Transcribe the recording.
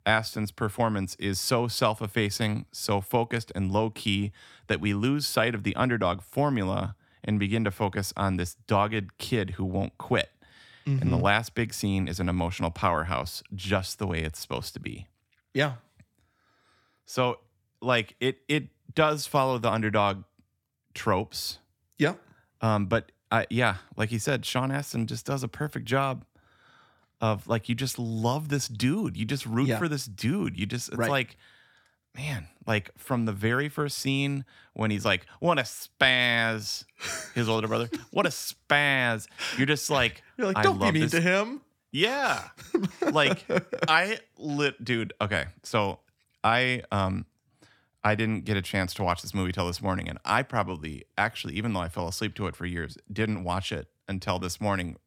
Aston's performance is so self effacing, so focused, and low key that we lose sight of the underdog formula and begin to focus on this dogged kid who won't quit mm-hmm. and the last big scene is an emotional powerhouse just the way it's supposed to be yeah so like it it does follow the underdog tropes yeah um but i yeah like you said sean astin just does a perfect job of like you just love this dude you just root yeah. for this dude you just it's right. like Man, like from the very first scene when he's like, "What a spaz!" His older brother, "What a spaz!" You're just like, You're like I love you like, don't be mean this. to him." Yeah, like I lit, dude. Okay, so I um I didn't get a chance to watch this movie till this morning, and I probably actually, even though I fell asleep to it for years, didn't watch it until this morning